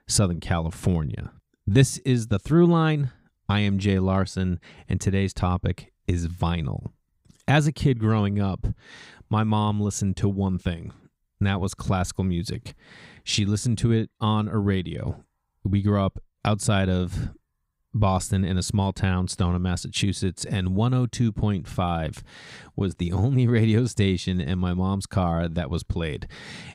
Southern California. This is The Through Line. I am Jay Larson, and today's topic is vinyl. As a kid growing up, my mom listened to one thing, and that was classical music she listened to it on a radio. We grew up outside of Boston in a small town, Stoneham, Massachusetts, and 102.5 was the only radio station in my mom's car that was played.